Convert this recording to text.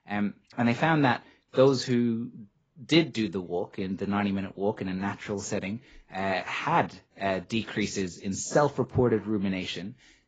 um, and they found that those who did do the walk in the 90 minute walk in a natural setting uh, had uh, decreases in self-reported rumination